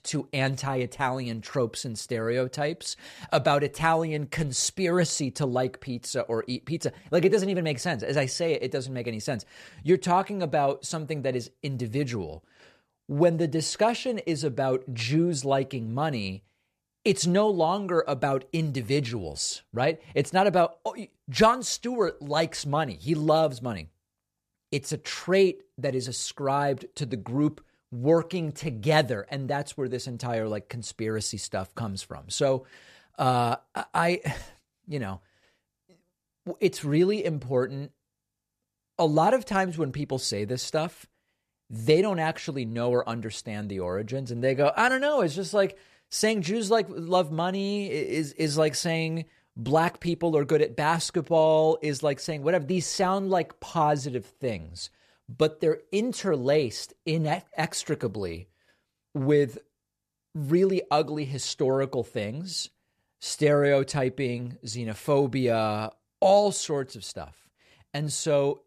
to anti-Italian tropes and stereotypes about Italian conspiracy to like pizza or eat pizza like it doesn't even make sense as i say it it doesn't make any sense you're talking about something that is individual when the discussion is about Jews liking money it's no longer about individuals right it's not about oh john stewart likes money he loves money it's a trait that is ascribed to the group working together and that's where this entire like conspiracy stuff comes from so uh i you know it's really important a lot of times when people say this stuff they don't actually know or understand the origins and they go i don't know it's just like saying jews like love money is is like saying Black people are good at basketball, is like saying whatever. These sound like positive things, but they're interlaced inextricably with really ugly historical things, stereotyping, xenophobia, all sorts of stuff. And so